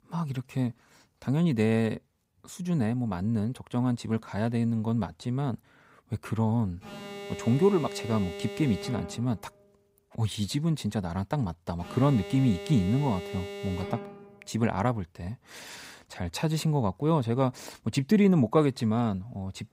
막 이렇게 당연히 내 수준에 뭐 맞는 적정한 집을 가야 되는 건 맞지만 왜 그런 뭐 종교를 막 제가 뭐 깊게 믿지는 않지만 딱 어, 이 집은 진짜 나랑 딱 맞다. 막 그런 느낌이 있긴 있는 것 같아요. 뭔가 딱 집을 알아볼 때잘 찾으신 것 같고요. 제가 뭐 집들이는 못 가겠지만, 어,